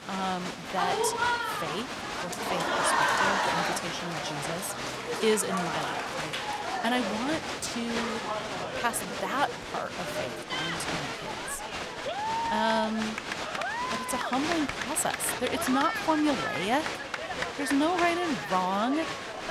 um, that faith for faith perspective, the invitation of Jesus is in my life, right? And I want to pass that part of faith on to my kids. Um, but it's a humbling process. There, yeah. It's not formulaic. Yeah. There's no right and wrong,